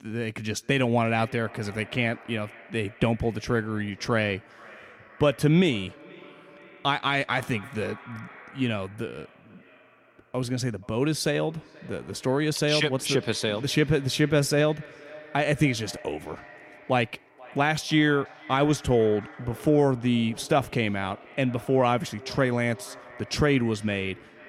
they could just. They don't want it out there because if they can't, you know, if they don't pull the trigger. You tray. but to me. I, I think that, you know the i was going to say the boat has sailed the, the story has sailed. Ship, What's the ship the, has sailed the ship has sailed the ship has sailed I, I think it's just over like last year i was told before the stuff came out and before obviously trey lance the trade was made